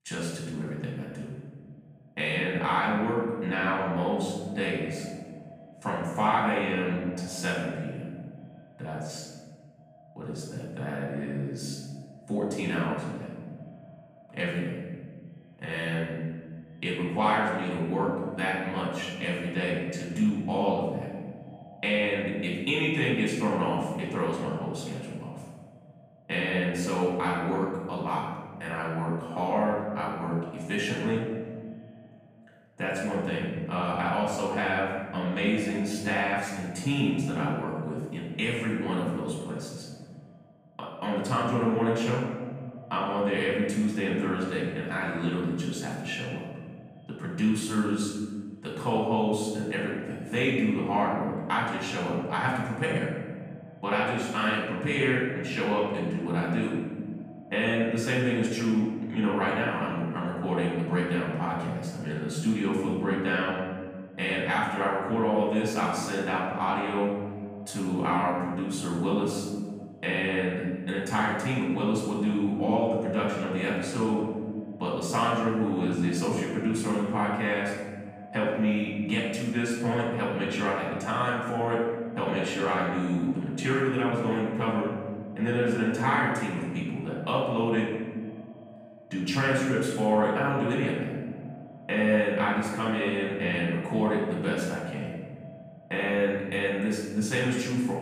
just to do everything I do. And I work now most days from 5 a.m. to 7 p.m. That's what is that? That is 14 hours a day, every day. And it requires me to work that much every day to do all of that. And if anything gets thrown off, it throws my whole schedule off. And so I work a lot and I work hard. I work efficiently. That's one thing. Uh, I also have amazing staffs and teams that I work with in every one of those places. On the Tom Joyner Morning Show, I'm on there every Tuesday and Thursday, and I literally just have to show up. The producers, the co hosts, and every, they do the hard work. I just show up. I have to prepare but i just i am prepared and show up and do what i do and the same thing is true you know right now I'm, I'm recording the breakdown podcast i'm in the studio for the breakdown and after i record all of this i'll send out the audio to our producer willis and an entire team willis will do all of the production of the episode but lasandra who is the associate producer on the podcast helped me get to this point helped make sure i had the time for it help make sure I knew the material that I was going to cover and then there's an entire team of people that upload it, do transcripts for it. I don't do any of that. And I just come in and record it the best I can. And and this the same is true for